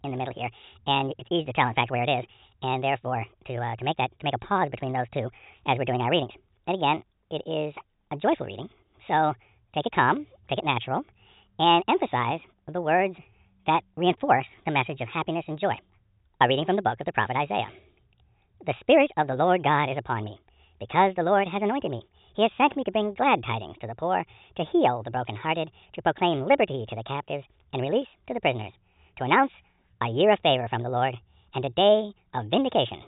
in the middle here, and it's easy to tell in fact where it is, and therefore to uh, to make that to make a pause between those two as we're doing our readings. And again, it is a joyful reading. So take it calm, take it natural. And emphasize the words that reinforce the message of happiness and joy. A reading from the book of the prophet Isaiah The Spirit of the Lord God is upon me, because the Lord has anointed me. He has sent me to bring glad tidings to the poor, to heal the brokenhearted, to proclaim liberty to the captives and release to the prisoners, to announce a year of favour from the Lord, and a day of vindication